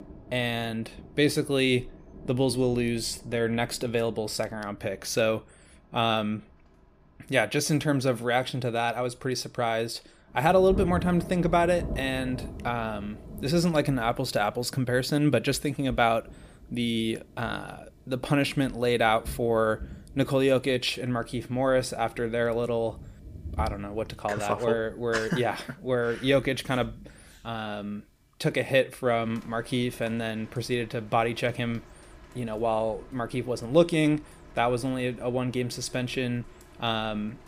and basically the bulls will lose their next available second round pick so um, yeah just in terms of reaction to that i was pretty surprised I had a little bit more time to think about it, and um, this isn't like an apples to apples comparison, but just thinking about the uh, the punishment laid out for Nicole Jokic and Markeef Morris after their little—I don't know what to call that—where, where, yeah, where Jokic kind of um, took a hit from Markeef and then proceeded to body check him, you know, while Mark wasn't looking. That was only a one-game suspension. Um,